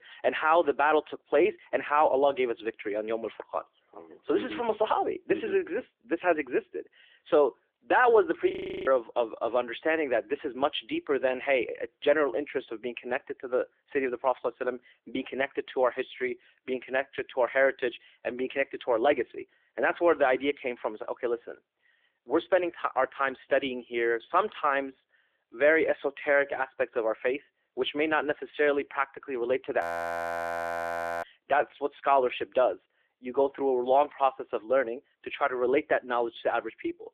and how the battle took place and how Allah gave us victory on Yom al furqan So this mm-hmm. is from a Sahabi. This mm-hmm. is exi- this has existed. So that was the precursor of, of, of understanding that this is much deeper than hey, a general interest of being connected to the city of the Prophet, being connected to our history, being connected to our heritage, and being connected to our legacy. And that's where the idea came from. It's like, okay, listen. We're spending t- our time studying here sometimes very esoteric aspects of our faith, which may not necessarily practically relate to the That's what scholarship does. You go through a long process of learning to try to relate that knowledge to average people.